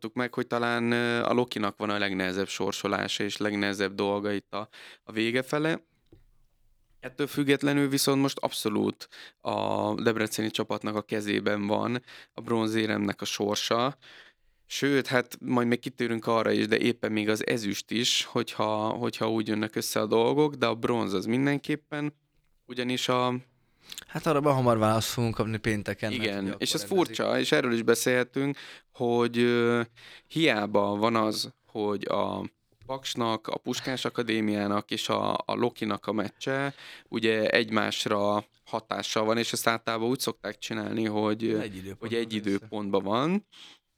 meg, hogy talán a Lokinak van a legnehezebb sorsolása és legnehezebb dolga itt a, a, végefele, Ettől függetlenül viszont most abszolút a debreceni csapatnak a kezében van a bronzéremnek a sorsa. Sőt, hát majd még kitörünk arra is, de éppen még az ezüst is, hogyha, hogyha úgy jönnek össze a dolgok, de a bronz az mindenképpen, ugyanis a... Hát arra be, fogunk a pénteken. Igen, és az furcsa, és erről is beszélhetünk, hogy hiába van az, hogy a Paksnak, a Puskás Akadémiának és a, a Loki-nak a meccse ugye egymásra hatással van, és ezt általában úgy szokták csinálni, hogy egy időpontba van,